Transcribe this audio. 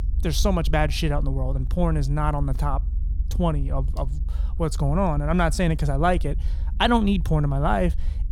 there's so much bad shit out in the world. And porn is not on the top 20 of, of what's going on. And I'm not saying it because I like it. I don't need porn in my life.